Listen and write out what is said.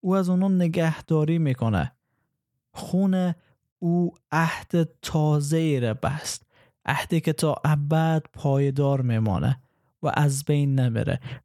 او از اونها نگهداری کنه خونه او عهد تازه بست عهدی که تا ابد پایدار میمانه و از بین نمیره